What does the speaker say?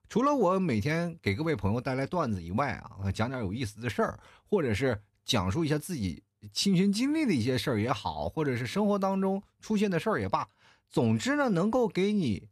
除了我每天给各位朋友带来段子以外啊，讲点有意思的事儿，或者是讲述一下自己亲身经历的一些事儿也好，或者是生活当中出现的事儿也罢，总之呢，能够给你